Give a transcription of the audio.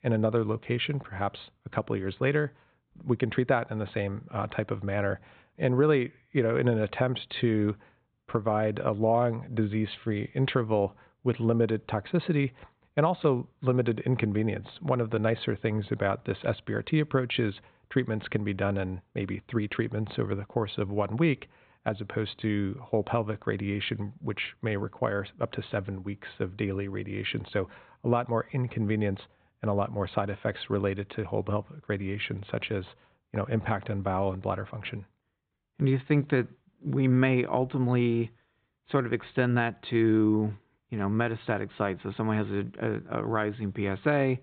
in another location perhaps a couple of years later we can treat that in the same uh, type of manner and really you know in an attempt to provide a long disease free interval with limited toxicity and also limited inconvenience one of the nicer things about this sbrt approach is treatments can be done in maybe three treatments over the course of one week as opposed to whole pelvic radiation which may require up to seven weeks of daily radiation so a lot more inconvenience and a lot more side effects related to whole pelvic radiation such as you know, impact on bowel and bladder function and do you think that we may ultimately sort of extend that to you know, metastatic sites so someone has a, a, a rising psa